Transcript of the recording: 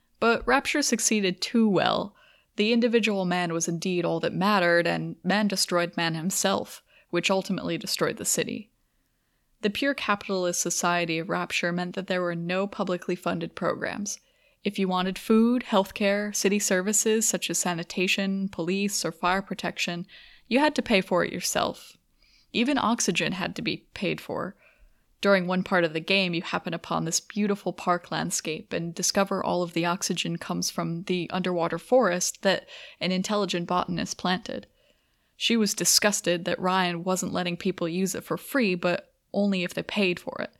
But Rapture succeeded too well. The individual man was indeed all that mattered, and man destroyed man himself, which ultimately destroyed the city. The pure capitalist society of Rapture meant that there were no publicly funded programs. If you wanted food, healthcare, city services such as sanitation, police, or fire protection, you had to pay for it yourself. Even oxygen had to be paid for. During one part of the game, you happen upon this beautiful park landscape and discover all of the oxygen comes from the underwater forest that an intelligent botanist planted. She was disgusted that Ryan wasn't letting people use it for free, but only if they paid for it.